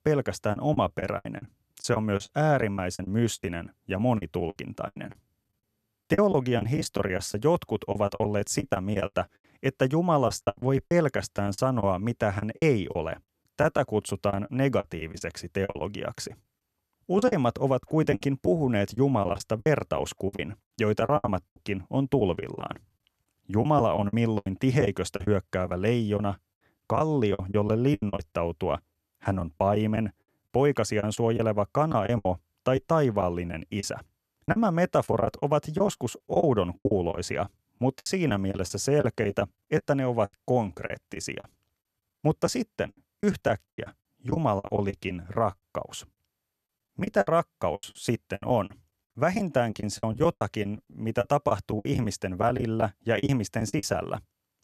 pelkästään omaperäinen, se on myös äärimmäisen mystinen ja monitulkintainen. Teologian historiassa jotkut ovat olleet sitä mieltä, että Jumalasta voi pelkästään sanoa, mitä hän ei ole. Tätä kutsutaan negatiiviseksi teologiaksi. Useimmat ovat kuitenkin puhuneet Jumalasta vertauskuvin, joita raamattukin on tulvillaan. Jumala on milloin tiheiköstä hyökkäävä leijona, kallio, jolle linnoittautua, hän on paimen, poikasiaan suojeleva kanaemo tai taivaallinen isä. Nämä metaforat ovat joskus oudon kuuloisia, mutta siinä mielessä selkeitä, että ne ovat konkreettisia. Mutta sitten yhtäkkiä Jumala olikin rakkaus. Mitä rakkaus sitten on? Vähintäänkin se on jotakin, mitä tapahtuu ihmisten välillä ja ihmisten sisällä.